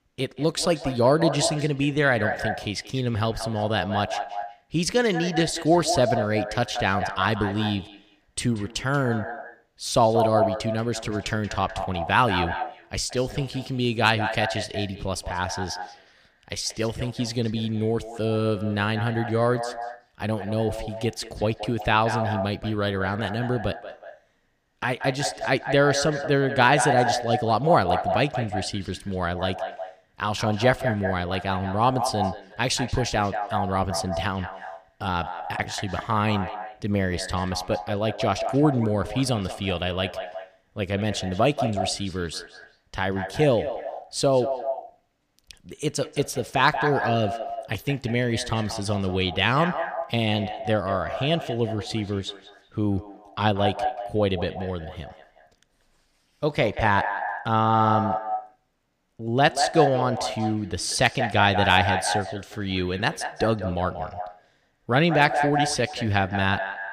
it looks like the yardage isn't going to be there. I don't think Case Keenum helps him all that much. He's going to need to score seven or eight touchdowns, I believe, to return solid RB2 numbers, to return top 20 value. I still think he can be a guy who catches 80 plus passes. I still think he's going to be north of 900 yards. I don't know if he gets quite to a thousand. He might be right around that number, but I, I, just, I there are some there are guys that I just like a lot more. I like the Vikings receivers more. I like Alshon Jeffrey more. I like Allen Robinson. I actually pushed out Allen Robinson down, uh, actually behind Demarius Thomas. But I like Josh Gordon more if he's on the field. I like, like I mentioned, the Vikings receivers, Tyree Kill. So it's a it's the factor of I think Demarius Thomas is on the way down. And there are a handful of receivers who I like quite a bit more than him. Okay, Pat, um, let's go on to the second guy that I had circled for you, and that's Doug Martin. Running back 46, you have Matt.